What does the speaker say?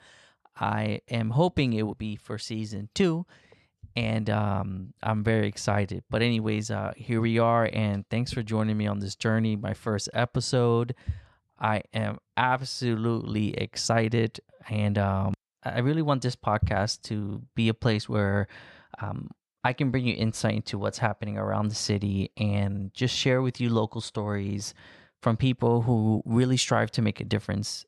I am hoping it will be for season two. And um, I'm very excited. But, anyways, uh, here we are. And thanks for joining me on this journey, my first episode. I am absolutely excited. And um, I really want this podcast to be a place where um, I can bring you insight into what's happening around the city and just share with you local stories. From people who really strive to make a difference